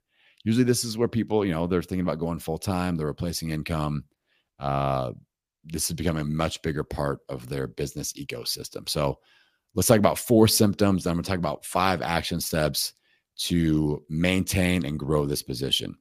Usually this is where people, you know, they're thinking about going full time, they're replacing income. Uh, this is becoming a much bigger part of their business ecosystem. So Let's talk about four symptoms. I'm going to talk about five action steps to maintain and grow this position.